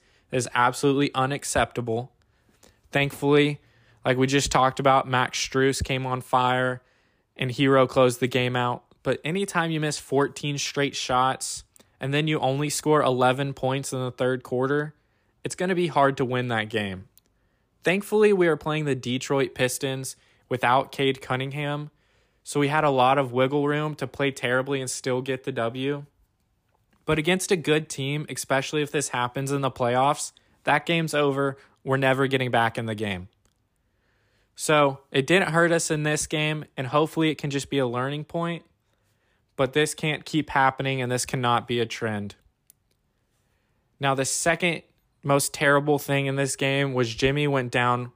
is absolutely unacceptable. Thankfully, like we just talked about, Max Streuss came on fire and Hero closed the game out, but anytime you miss 14 straight shots and then you only score 11 points in the third quarter, it's going to be hard to win that game. Thankfully, we are playing the Detroit Pistons without Cade Cunningham, so we had a lot of wiggle room to play terribly and still get the W. But against a good team, especially if this happens in the playoffs, that game's over. We're never getting back in the game. So, it didn't hurt us in this game, and hopefully, it can just be a learning point. But this can't keep happening, and this cannot be a trend. Now, the second most terrible thing in this game was Jimmy went down